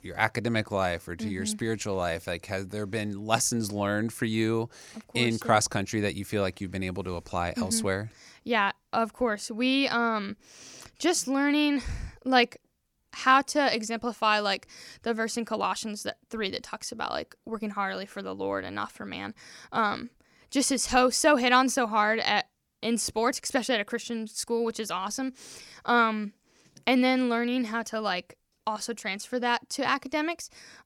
your academic life or to mm-hmm. your spiritual life? Like, has there been lessons learned for you course, in cross country that you feel like you've been able to apply mm-hmm. elsewhere? Yeah, of course. We um, just learning like how to exemplify like the verse in Colossians that three that talks about like working hardly for the Lord and not for man. Um, just as ho so, so hit on so hard at in sports especially at a christian school which is awesome um, and then learning how to like also transfer that to academics